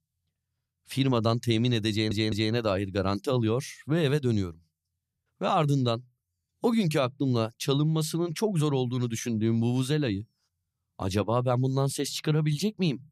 firmadan temin edeceğine dair garanti alıyor ve eve dönüyorum. Ve ardından o günkü aklımla çalınmasının çok zor olduğunu düşündüğüm bu Vuzela'yı acaba ben bundan ses çıkarabilecek miyim